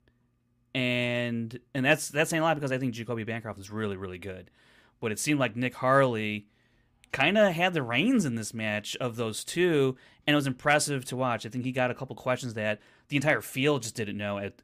And and that's that's saying a lot because I think Jacoby Bancroft is really, really good. But it seemed like Nick Harley kind of had the reins in this match of those two, and it was impressive to watch. I think he got a couple questions that the entire field just didn't know at,